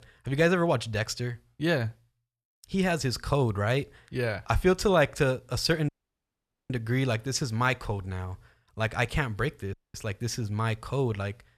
have you guys ever watched dexter yeah he has his code right yeah i feel to like to a certain degree like this is my code now like i can't break this like this is my code like